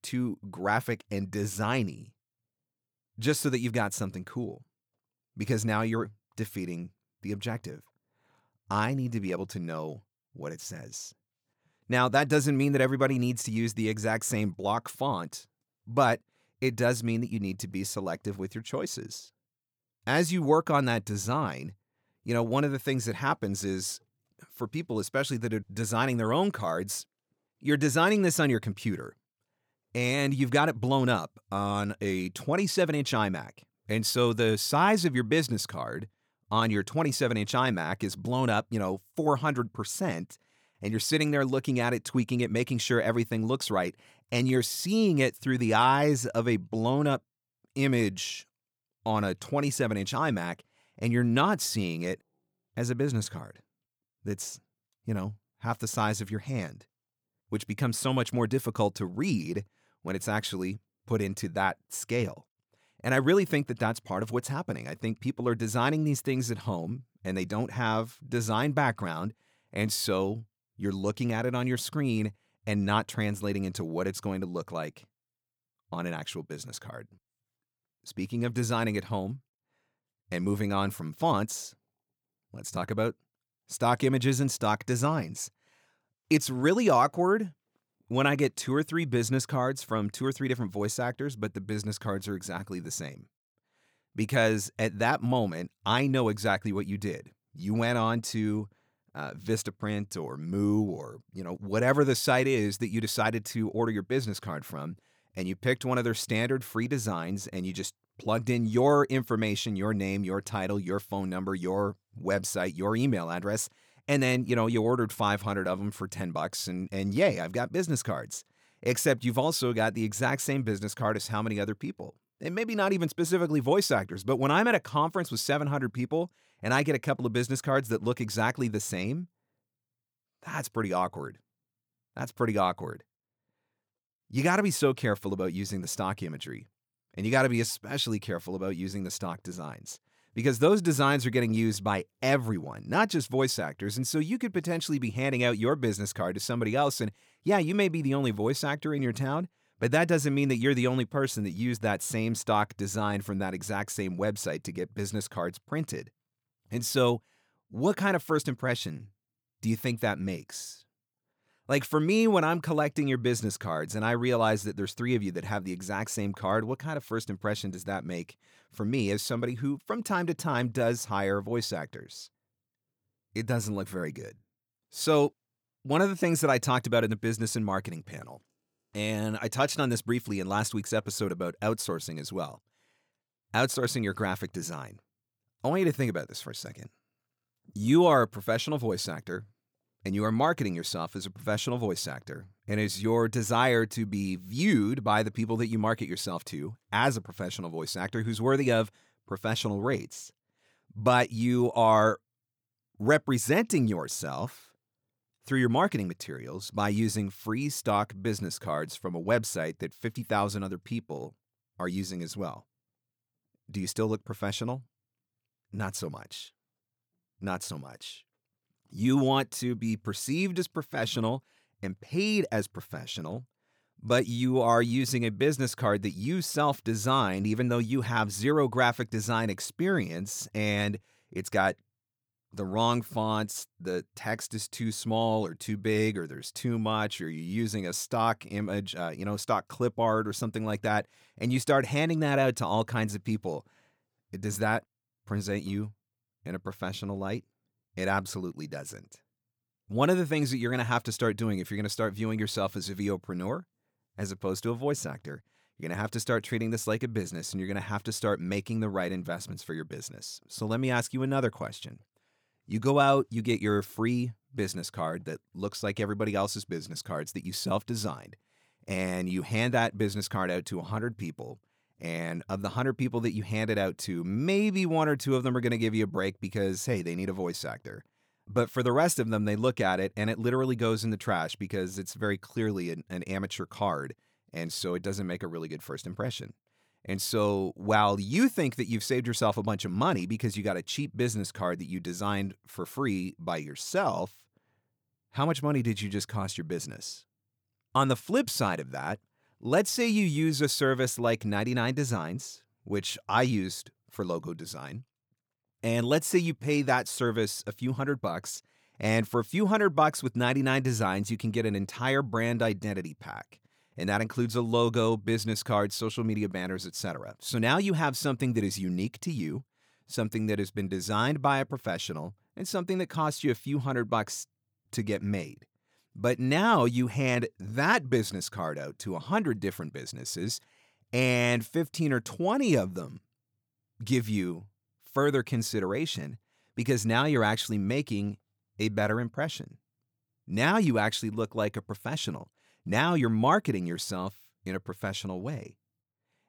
too graphic and designy. Just so that you've got something cool, because now you're defeating the objective. I need to be able to know what it says. Now, that doesn't mean that everybody needs to use the exact same block font, but it does mean that you need to be selective with your choices. As you work on that design, you know, one of the things that happens is for people, especially that are designing their own cards, you're designing this on your computer. And you've got it blown up on a 27 inch iMac. And so the size of your business card on your 27 inch iMac is blown up, you know, 400%. And you're sitting there looking at it, tweaking it, making sure everything looks right. And you're seeing it through the eyes of a blown up image on a 27 inch iMac. And you're not seeing it as a business card that's, you know, half the size of your hand, which becomes so much more difficult to read. When it's actually put into that scale. And I really think that that's part of what's happening. I think people are designing these things at home and they don't have design background. And so you're looking at it on your screen and not translating into what it's going to look like on an actual business card. Speaking of designing at home and moving on from fonts, let's talk about stock images and stock designs. It's really awkward. When I get two or three business cards from two or three different voice actors, but the business cards are exactly the same. because at that moment, I know exactly what you did. You went on to uh, Vistaprint or Moo, or you know whatever the site is that you decided to order your business card from, and you picked one of their standard free designs and you just plugged in your information, your name, your title, your phone number, your website, your email address and then you know you ordered 500 of them for 10 bucks and and yay i've got business cards except you've also got the exact same business card as how many other people and maybe not even specifically voice actors but when i'm at a conference with 700 people and i get a couple of business cards that look exactly the same that's pretty awkward that's pretty awkward you got to be so careful about using the stock imagery and you got to be especially careful about using the stock designs because those designs are getting used by everyone, not just voice actors. And so you could potentially be handing out your business card to somebody else. And yeah, you may be the only voice actor in your town, but that doesn't mean that you're the only person that used that same stock design from that exact same website to get business cards printed. And so, what kind of first impression do you think that makes? Like for me, when I'm collecting your business cards and I realize that there's three of you that have the exact same card, what kind of first impression does that make for me as somebody who from time to time does hire voice actors? It doesn't look very good. So, one of the things that I talked about in the business and marketing panel, and I touched on this briefly in last week's episode about outsourcing as well, outsourcing your graphic design. I want you to think about this for a second. You are a professional voice actor. And you are marketing yourself as a professional voice actor, and it's your desire to be viewed by the people that you market yourself to as a professional voice actor who's worthy of professional rates. But you are representing yourself through your marketing materials by using free stock business cards from a website that 50,000 other people are using as well. Do you still look professional? Not so much. Not so much. You want to be perceived as professional and paid as professional, but you are using a business card that you self-designed, even though you have zero graphic design experience and it's got the wrong fonts. The text is too small or too big, or there's too much, or you're using a stock image, uh, you know, stock clip art or something like that. And you start handing that out to all kinds of people. Does that present you in a professional light? it absolutely doesn't one of the things that you're going to have to start doing if you're going to start viewing yourself as a vopreneur as opposed to a voice actor you're going to have to start treating this like a business and you're going to have to start making the right investments for your business so let me ask you another question you go out you get your free business card that looks like everybody else's business cards that you self-designed and you hand that business card out to 100 people and of the 100 people that you hand it out to, maybe one or two of them are going to give you a break because, hey, they need a voice actor. But for the rest of them, they look at it and it literally goes in the trash because it's very clearly an, an amateur card. And so it doesn't make a really good first impression. And so while you think that you've saved yourself a bunch of money because you got a cheap business card that you designed for free by yourself, how much money did you just cost your business? On the flip side of that, Let's say you use a service like 99designs, which I used for logo design. And let's say you pay that service a few hundred bucks, and for a few hundred bucks with 99designs you can get an entire brand identity pack. And that includes a logo, business cards, social media banners, etc. So now you have something that is unique to you, something that has been designed by a professional, and something that costs you a few hundred bucks to get made. But now you hand that business card out to 100 different businesses, and 15 or 20 of them give you further consideration because now you're actually making a better impression. Now you actually look like a professional. Now you're marketing yourself in a professional way.